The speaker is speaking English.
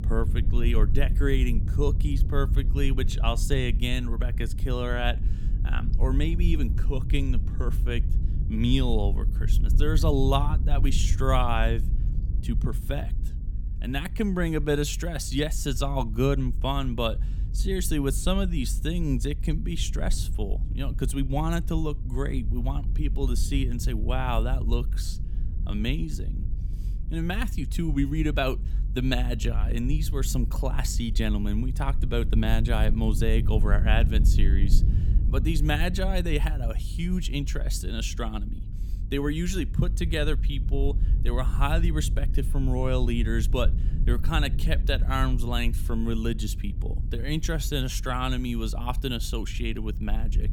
perfectly or decorating cookies perfectly, which I'll say again, Rebecca's killer at Or maybe even cooking the perfect meal over Christmas. There's a lot that we strive to perfect, and that can bring a bit of stress. Yes, it's all good and fun, but seriously, with some of these things, it can be stressful, you know, because we want it to look great. We want people to see it and say, wow, that looks amazing. And in Matthew 2, we read about the Magi, and these were some classy gentlemen. We talked about the Magi at Mosaic over our Advent series but these magi they had a huge interest in astronomy they were usually put together people they were highly respected from royal leaders but they were kind of kept at arm's length from religious people their interest in astronomy was often associated with